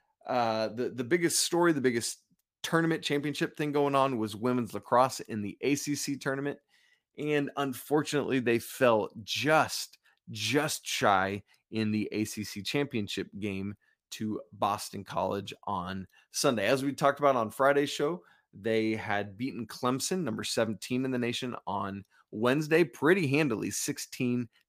the the biggest story, the biggest. Tournament championship thing going on was women's lacrosse in the ACC tournament. And unfortunately, they fell just, just shy in the ACC championship game to Boston College on Sunday. As we talked about on Friday's show, they had beaten Clemson, number 17 in the nation, on Wednesday pretty handily, 16